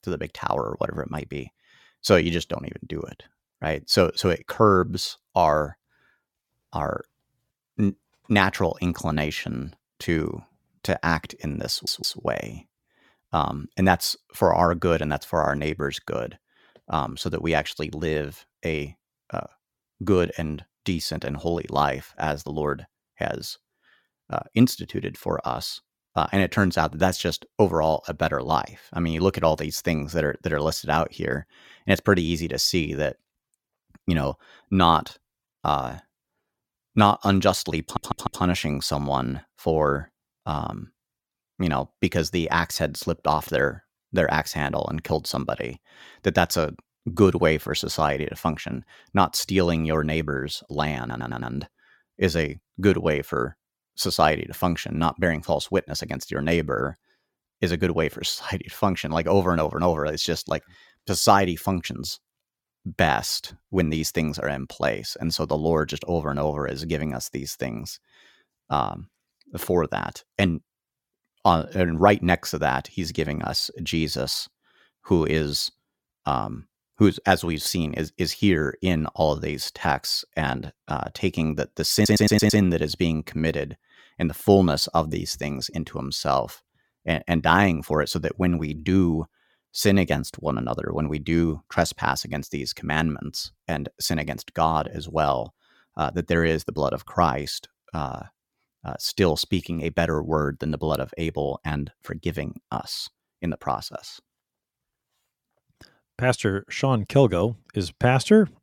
to the big tower or whatever it might be. So you just don't even do it, right? So so it curbs our our natural inclination to. To act in this way, um, and that's for our good, and that's for our neighbor's good, um, so that we actually live a uh, good and decent and holy life as the Lord has uh, instituted for us. Uh, and it turns out that that's just overall a better life. I mean, you look at all these things that are that are listed out here, and it's pretty easy to see that you know not uh, not unjustly punishing someone for um, you know, because the axe had slipped off their their axe handle and killed somebody, that that's a good way for society to function. Not stealing your neighbor's land is a good way for society to function. Not bearing false witness against your neighbor is a good way for society to function. Like over and over and over, it's just like society functions best when these things are in place. And so the Lord just over and over is giving us these things um, for that and. Uh, and right next to that, he's giving us Jesus, who is, um, who's, as we've seen, is is here in all of these texts and uh, taking the, the sin that is being committed and the fullness of these things into himself and, and dying for it so that when we do sin against one another, when we do trespass against these commandments and sin against God as well, uh, that there is the blood of Christ. Uh, uh, still speaking a better word than the blood of Abel and forgiving us in the process. Pastor Sean Kilgo is pastor